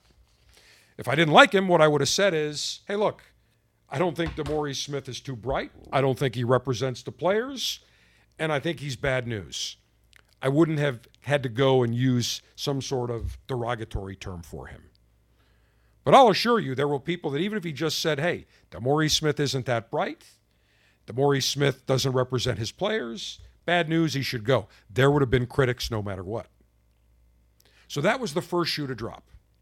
if i didn't like him what i would have said is hey look i don't think demory smith is too bright i don't think he represents the players and i think he's bad news I wouldn't have had to go and use some sort of derogatory term for him. But I'll assure you, there were people that, even if he just said, hey, Demoree Smith isn't that bright, Demoree Smith doesn't represent his players, bad news, he should go. There would have been critics no matter what. So that was the first shoe to drop.